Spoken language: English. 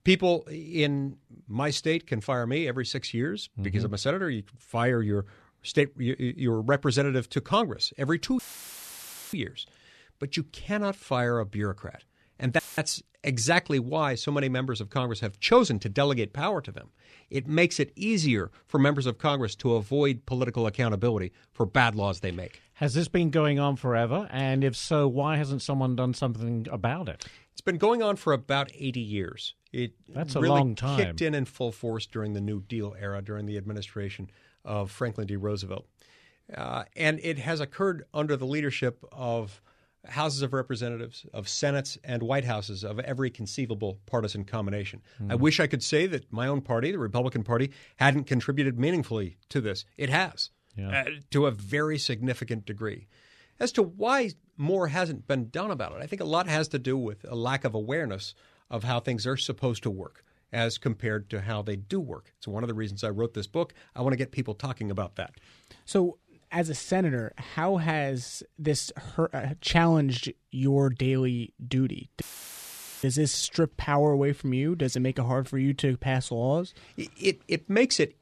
people in my state can fire me every 6 years because mm-hmm. I'm a senator you can fire your state your representative to congress every 2 years but you cannot fire a bureaucrat and that's exactly why so many members of Congress have chosen to delegate power to them. It makes it easier for members of Congress to avoid political accountability for bad laws they make. Has this been going on forever? And if so, why hasn't someone done something about it? It's been going on for about 80 years. It that's a really long time. It really kicked in in full force during the New Deal era, during the administration of Franklin D. Roosevelt. Uh, and it has occurred under the leadership of... Houses of Representatives of Senates and White Houses of every conceivable partisan combination, mm-hmm. I wish I could say that my own party, the Republican party, hadn't contributed meaningfully to this. It has yeah. uh, to a very significant degree as to why more hasn't been done about it. I think a lot has to do with a lack of awareness of how things are supposed to work as compared to how they do work. it's one of the reasons I wrote this book. I want to get people talking about that so as a senator, how has this hurt, uh, challenged your daily duty? Does this strip power away from you? Does it make it hard for you to pass laws? It, it, it makes it